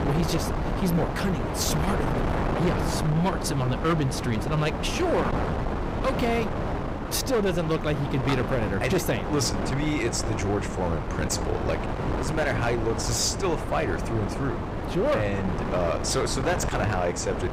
well, he's just he's more cunning and smarter than the Predator. He outsmarts him on the urban streets, and I'm like, sure, okay. Still doesn't look like he could beat a Predator. I just think, saying. Listen to me; it's the George Foreman principle. Like, doesn't matter how he looks, this is still a fighter through and through. Sure. And uh, so, so that's kind of how I accept it.